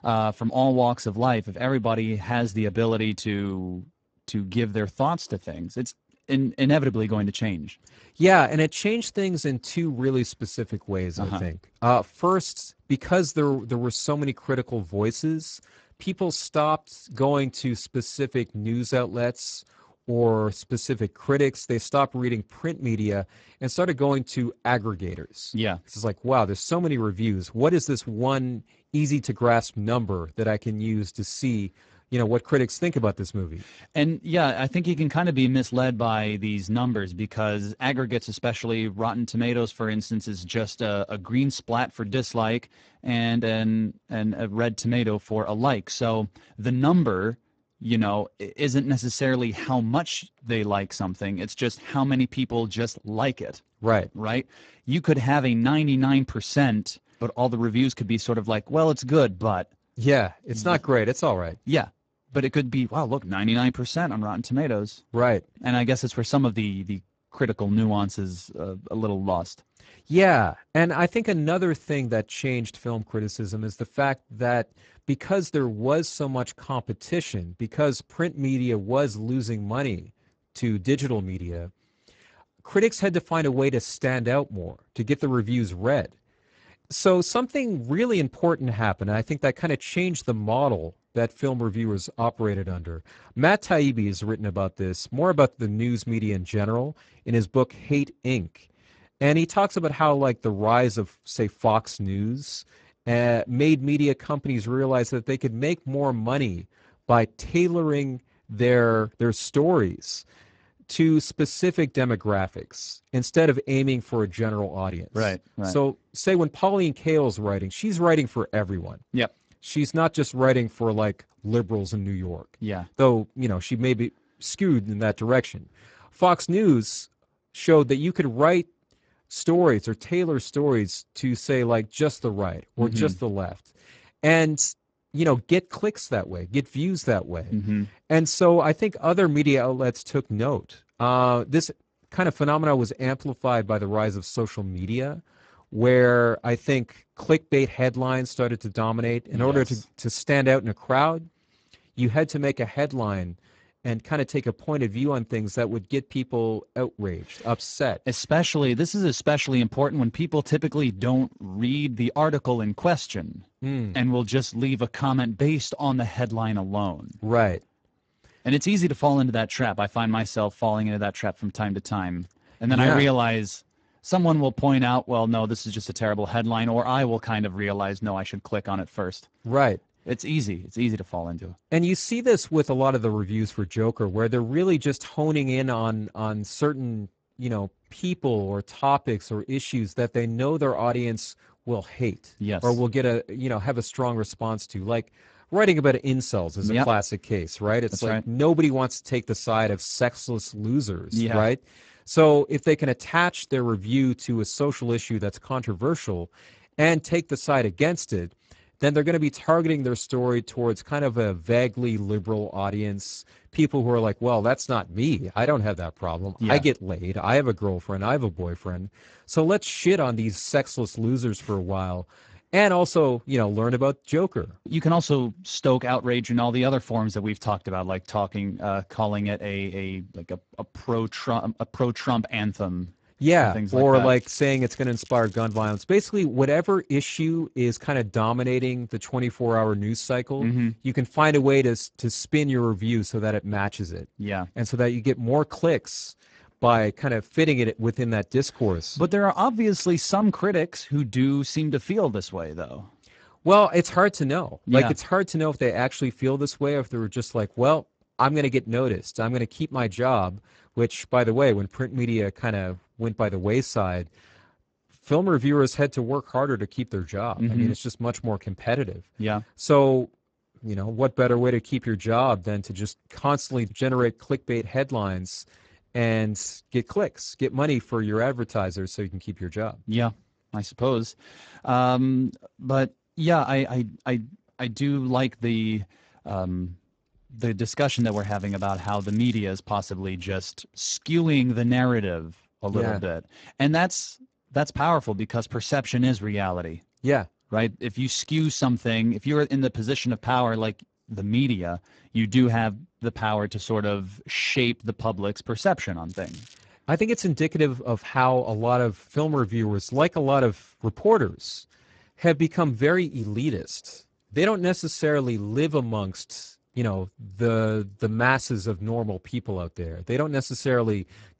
uh, from all walks of life if everybody has the ability to to give their thoughts to things it's in- inevitably going to change yeah and it changed things in two really specific ways uh-huh. i think uh, first because there, there were so many critical voices people stopped going to specific news outlets or specific critics they stopped reading print media and started going to aggregators yeah it's like wow there's so many reviews what is this one easy to grasp number that i can use to see you know what critics think about this movie and yeah i think you can kind of be misled by these numbers because aggregates especially rotten tomatoes for instance is just a, a green splat for dislike and, and, and a red tomato for a like so the number you know, it isn't necessarily how much they like something. It's just how many people just like it. Right. Right. You could have a ninety-nine percent, but all the reviews could be sort of like, "Well, it's good, but yeah, it's yeah. not great. It's all right." Yeah, but it could be, "Wow, look, ninety-nine percent on Rotten Tomatoes." Right. And I guess it's where some of the the. Critical nuances uh, a little lost. Yeah. And I think another thing that changed film criticism is the fact that because there was so much competition, because print media was losing money to digital media, critics had to find a way to stand out more, to get the reviews read. So something really important happened. And I think that kind of changed the model that film reviewers operated under Matt Taibbi has written about this more about the news media in general, in his book, hate Inc. And he talks about how like the rise of say Fox news, uh, made media companies realize that they could make more money by tailoring their, their stories to specific demographics instead of aiming for a general audience. Right. right. So say when Pauline Kale is writing, she's writing for everyone. Yep. She's not just writing for like liberals in New York, yeah. Though you know she may be skewed in that direction. Fox News showed that you could write stories or tailor stories to say like just the right or mm-hmm. just the left, and you know get clicks that way, get views that way. Mm-hmm. And so I think other media outlets took note. Uh, this kind of phenomena was amplified by the rise of social media. Where I think clickbait headlines started to dominate in yes. order to, to stand out in a crowd, you had to make a headline and kind of take a point of view on things that would get people outraged, upset. Especially this is especially important when people typically don't read the article in question mm. and will just leave a comment based on the headline alone. Right. And it's easy to fall into that trap. I find myself falling into that trap from time to time. And then yeah. I realize someone will point out well no this is just a terrible headline or i will kind of realize no i should click on it first right it's easy it's easy to fall into it. and you see this with a lot of the reviews for joker where they're really just honing in on, on certain you know people or topics or issues that they know their audience will hate yes. or will get a you know have a strong response to like writing about incels is yep. a classic case right it's That's like right. nobody wants to take the side of sexless losers yeah. right so, if they can attach their review to a social issue that's controversial and take the side against it, then they're going to be targeting their story towards kind of a vaguely liberal audience. People who are like, well, that's not me. I don't have that problem. Yeah. I get laid. I have a girlfriend. I have a boyfriend. So, let's shit on these sexless losers for a while. And also, you know, learn about Joker. You can also stoke outrage in all the other forms that we've talked about, like talking, uh, calling it a, a like a pro Trump a pro Trump anthem, yeah, things or like, that. like saying it's going to inspire gun violence. Basically, whatever issue is kind of dominating the twenty four hour news cycle, mm-hmm. you can find a way to to spin your review so that it matches it, yeah, and so that you get more clicks. By kind of fitting it within that discourse, but there are obviously some critics who do seem to feel this way though well, it's hard to know, yeah. like it's hard to know if they actually feel this way or if they were just like, well, I'm going to get noticed, I'm going to keep my job, which by the way, when print media kind of went by the wayside, film reviewers had to work harder to keep their job. Mm-hmm. I mean, it's just much more competitive, yeah, so you know, what better way to keep your job than to just constantly generate clickbait headlines? And get clicks get money for your advertisers so you can keep your job yeah I suppose um, but yeah I I, I I do like the um, the discussion that we're having about how the media is possibly just skewing the narrative a little yeah. bit and that's that's powerful because perception is reality yeah right if you skew something if you're in the position of power like the media you do have the power to sort of shape the public's perception on things. I think it's indicative of how a lot of film reviewers like a lot of reporters have become very elitist. They don't necessarily live amongst, you know, the the masses of normal people out there. They don't necessarily